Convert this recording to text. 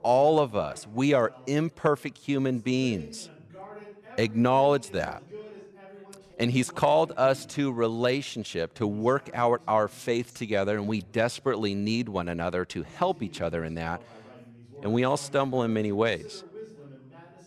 all of us. We are imperfect human beings. Acknowledge that. And He's called us to relationship, to work out our faith together, and we desperately need one another to help each other in that. And we all stumble in many ways.